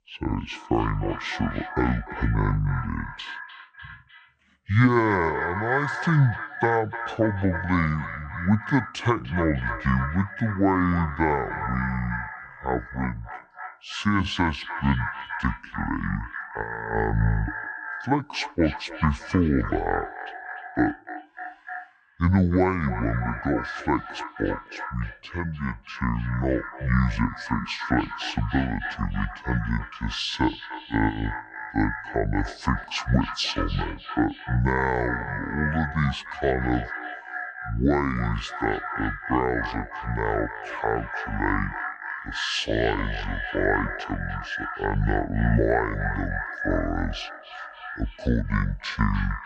So, it's very much sort of open ended. Yeah. And I think that probably with the technology, with the way that we have with CSS Grid, particularly, and Flexbox before that in a way when we got flexbox we tended to not use it for its flexibility we tended to set the the kind of fixed widths on it but now all of these kind of ways that the browser can now calculate the size of items and align them for us according to